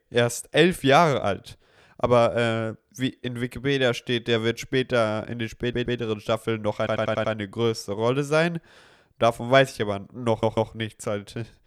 erst elf Jahre alt. Aber äh, wie in Wikipedia steht, der wird später in den späteren Staffeln noch eine größere Rolle sein. Davon weiß ich aber noch nichts. Halt.